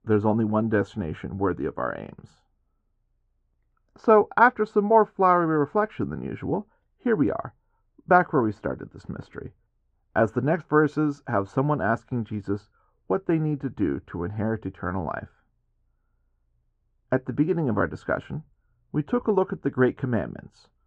there's only one destination worthy of our aims. So, after some more flowery reflection than usual, here we are, back where we started this mystery, as the next verses have someone asking Jesus what they need to do to inherit eternal life. At the beginning of our discussion, we took a look at the Great Commandments,